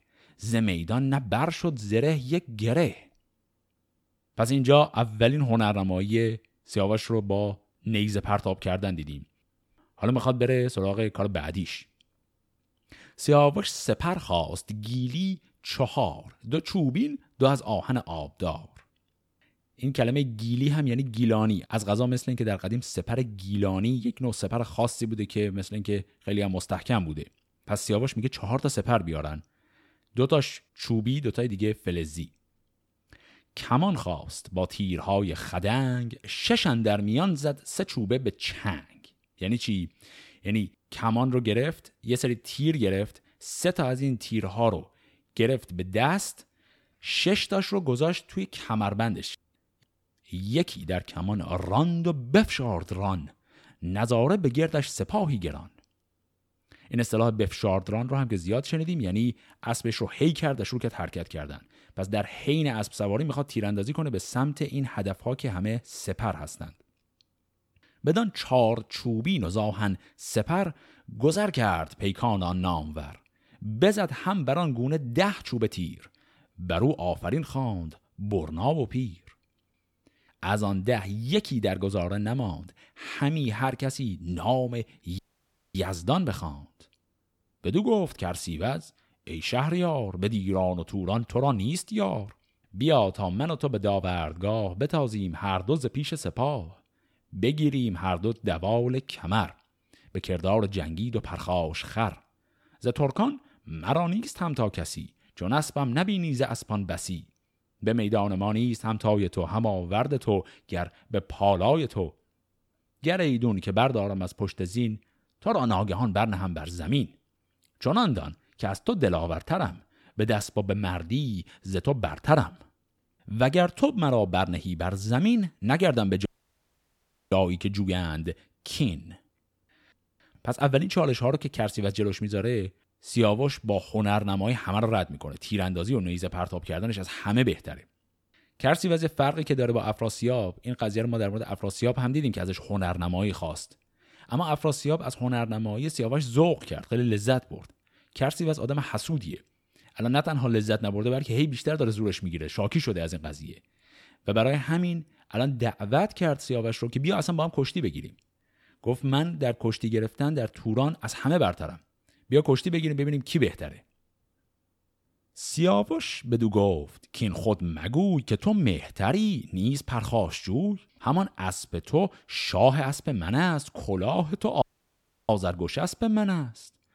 زمیدان نبر شد زره یک گره پس اینجا اولین هنرمایی سیاوش رو با نیزه پرتاب کردن دیدیم حالا میخواد بره سراغ کار بعدیش سیاوش سپر خواست گیلی چهار دو چوبین دو از آهن آبدار این کلمه گیلی هم یعنی گیلانی از غذا مثل اینکه در قدیم سپر گیلانی یک نوع سپر خاصی بوده که مثل اینکه خیلی هم مستحکم بوده پس سیاوش میگه چهار تا سپر بیارن دو تاش چوبی دوتای دیگه فلزی کمان خواست با تیرهای خدنگ شش در میان زد سه چوبه به چنگ یعنی چی یعنی کمان رو گرفت یه سری تیر گرفت سه تا از این تیرها رو گرفت به دست شش تاش رو گذاشت توی کمربندش یکی در کمان راند و بفشارد ران نظاره به گردش سپاهی گران این اصطلاح بفشاردران رو هم که زیاد شنیدیم یعنی اسبش رو هی کرد و شروع حرکت کردن پس در حین اسب سواری میخواد تیراندازی کنه به سمت این هدف ها که همه سپر هستند بدان چهار و زاهن سپر گذر کرد پیکان آن نامور بزد هم بران گونه ده چوب تیر برو آفرین خواند برنا و پیر از آن ده یکی در گزاره نماند همی هر کسی نام یزدان بخواند دو گفت کرسیوز ای شهریار به دیران و توران تو را نیست یار بیا تا من و تو به داوردگاه بتازیم هر دو ز پیش سپاه بگیریم هر دو, دو دوال کمر به کردار جنگید و پرخاش خر ز ترکان مرا نیست هم تا کسی چون اسبم نبینی ز اسپان بسی به میدان ما نیست هم تای تو هم آورد تو گر به پالای تو گر ایدون که بردارم از پشت زین تا را ناگهان برن هم بر زمین چون دان که از تو دلاورترم به دست با به مردی ز تو برترم وگر تو مرا برنهی بر زمین نگردم به جایی که جویند کین پس اولین چالش ها رو که کرسی و جلوش میذاره سیاوش با هنرنمایی همه رو رد میکنه تیراندازی و نیزه پرتاب کردنش از همه بهتره کرسی وزی فرقی که داره با افراسیاب این قضیه رو ما در مورد افراسیاب هم دیدیم که ازش هنرنمایی خواست اما افراسیاب از هنرنمایی سیاوش ذوق کرد خیلی لذت برد کرسی وز آدم حسودیه الان نه تنها لذت نبرده بلکه هی بیشتر داره زورش میگیره شاکی شده از این قضیه و برای همین الان دعوت کرد سیاوش رو که بیا اصلا با هم کشتی بگیریم گفت من در کشتی گرفتن در توران از همه برترم بیا کشتی بگیریم ببینیم کی بهتره سیاوش بدو گفت که خود مگوی که تو مهتری نیز پرخاش همان اسب تو شاه اسب من است کلاه تو آزرگوش اسب من است